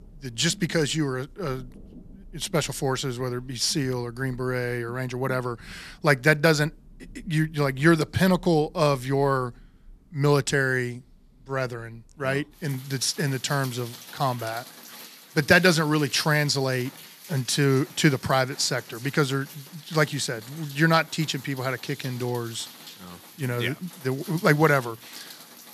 that just because you were a, a Special forces, whether it be SEAL or Green Beret or Ranger, whatever, like that doesn't you like you're the pinnacle of your military brethren, right? Yeah. In, the, in the terms of combat, but that doesn't really translate into to the private sector because they like you said, you're not teaching people how to kick indoors, no. you know, yeah. the, the, like whatever,